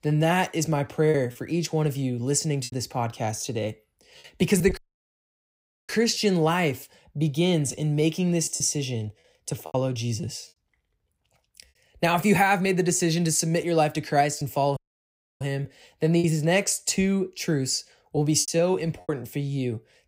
then that is my prayer for each one of you listening to this podcast today. Because the Christian life begins in making this decision to follow Jesus. Now, if you have made the decision to submit your life to Christ and follow Him, then these next two truths will be so important for you